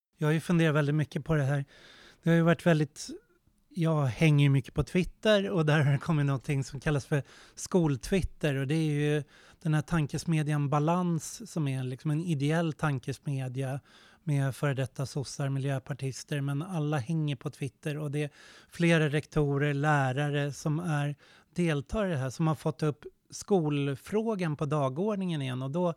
Jag har ju funderat väldigt mycket på det här. Det har ju varit väldigt, jag hänger ju mycket på Twitter och där har det kommit någonting som kallas för skoltwitter och det är ju den här tankesmedjan Balans som är liksom en ideell tankesmedja med före detta sossar, miljöpartister men alla hänger på Twitter och det är flera rektorer, lärare som är, deltar i det här som har fått upp skolfrågan på dagordningen igen och då